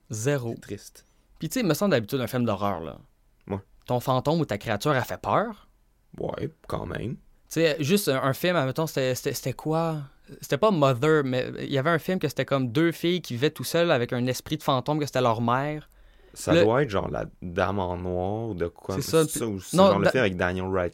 Zéro. C'est triste tu sais, me semble d'habitude un film d'horreur là. Moi. Ouais. Ton fantôme ou ta créature a fait peur? Ouais, quand même. Tu sais, juste un film à c'était, c'était, c'était quoi? C'était pas Mother, mais il y avait un film que c'était comme deux filles qui vivaient tout seules avec un esprit de fantôme que c'était leur mère. Ça le... doit être genre la dame en noir ou de quoi? C'est, c'est ça ou ça? Non, aussi, la... le film avec Daniel